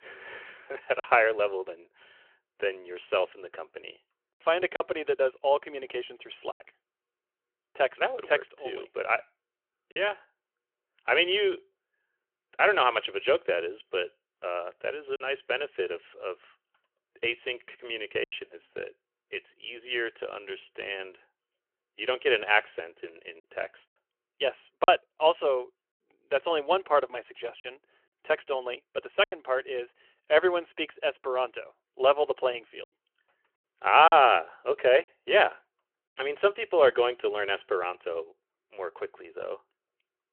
at a higher level than than yourself in the company. Find a company that does all communication through Slack. Text that would text work too, only. but I Yeah. I mean you I don't know how much of a joke that is, but uh that is a nice benefit of of async communication is that it's easier to understand you don't get an accent in, in text. Yes. But also, that's only one part of my suggestion, text only. But the second part is everyone speaks Esperanto. Level the playing field. Ah, okay. Yeah. I mean, some people are going to learn Esperanto more quickly, though.